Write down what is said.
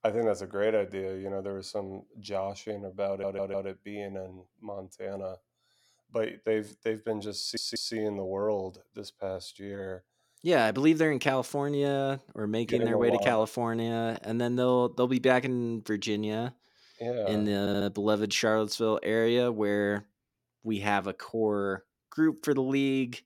i think that's a great idea you know there was some joshing about it being in montana but they've they've been just seeing the world this past year. Yeah, I believe they're in California or making they're their way while. to California, and then they'll they'll be back in Virginia, yeah. in the beloved Charlottesville area where we have a core group for the league.